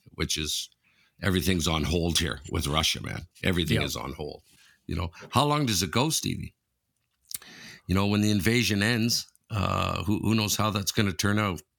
which is everything's on hold here with Russia, man. Everything yep. is on hold. You know, how long does it go, Stevie? You know, when the invasion ends. Uh, who, who knows how that's going to turn out?